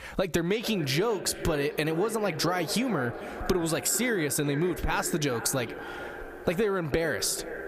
like they're making jokes but it, and it wasn't like dry humor but it was like serious and they moved past the jokes like like they were embarrassed